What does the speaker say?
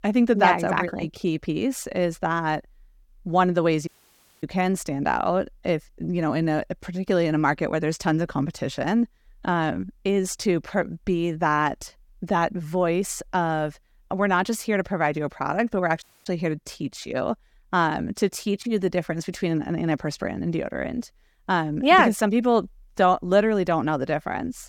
I think that that's yeah, exactly. a really key piece is that one of the ways you can stand out if, you know, in a particularly in a market where there's tons of competition um, is to pr- be that that voice of we're not just here to provide you a product, but we're actually here to teach you. Um, to teach you the difference between an antiperspirant and deodorant. Um, yeah. Because some people don't, literally don't know the difference.